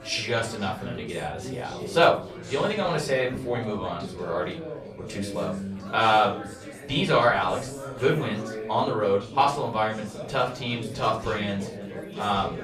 just enough for them to get out of Seattle. So the only thing I want to say before we move on, because we're already we're too slow. Uh, these are Alex good wins on the road, hostile environments, tough teams, tough brands. Um,